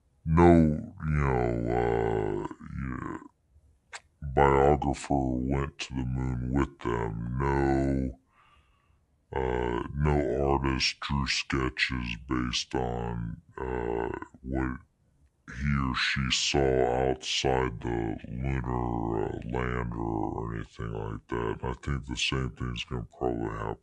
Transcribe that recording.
no you know uh you know, biographer went to the moon with them no uh no artist drew sketches based on uh what he or she saw outside the lunar uh, lander or anything like that And i think the same thing is going to probably